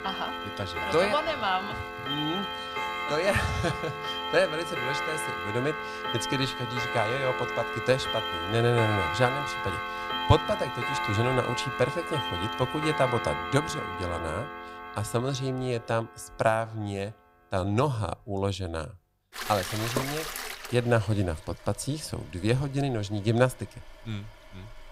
Aha, Vytaži. proto To je... nemám. Mm, to, je, to je velice důležité si uvědomit. Vždycky, když každý říká, jo, podpatky, to je špatný. Ne, ne, ne, ne, v žádném případě. Podpatek totiž tu ženu naučí perfektně chodit, pokud je ta bota dobře udělaná, a samozřejmě je tam správně ta noha uložená. Ale samozřejmě jedna hodina v podpacích jsou dvě hodiny nožní gymnastiky. Mm, mm.